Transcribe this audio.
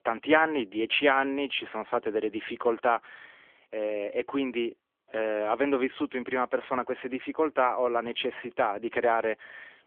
tanti anni dieci anni ci sono state delle difficoltà eh, e quindi. Eh, avendo vissuto in prima persona queste difficoltà, ho la necessità di creare